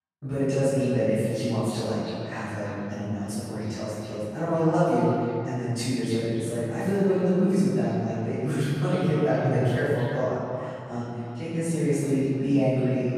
but it does mean that if he wants to like have a an announcement where he tells the kids, "I don't really love you," and then two years later he's like, "I feel like going to the movies with them," like that you would want to give that really careful thought. Um, take this seriously. Be angry.